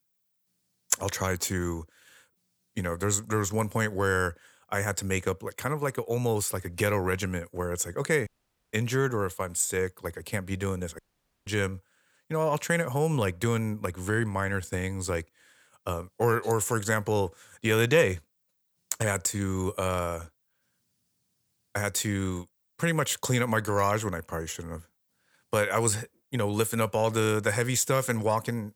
I'll try to, you know, there's there was one point where I had to make up like kind of like a, almost like a ghetto regiment where it's like okay injured or if I'm sick like I can't be doing this gym, you know I'll, I'll train at home like doing like very minor things like uh, or or for example the other day I had to uh, I had to pretty much clean up my garage when I probably shouldn't have but I was you know lifting up all the the heavy stuff and walking